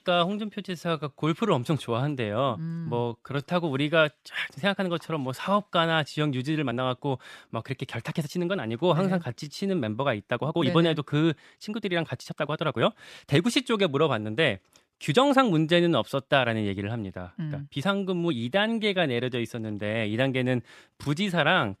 홍준표 지사가 골프를 엄청 좋아한대요. 음. 뭐 그렇다고 우리가 생각하는 것처럼 뭐 사업가나 지역 유지를 만나갖고막 뭐 그렇게 결탁해서 치는 건 아니고 항상 네. 같이 치는 멤버가 있다고 하고 네네. 이번에도 그 친구들이랑 같이 쳤다고 하더라고요. 대구시 쪽에 물어봤는데 규정상 문제는 없었다라는 얘기를 합니다. 그러니까 음. 비상근무 2단계가 내려져 있었는데 2단계는 부지사랑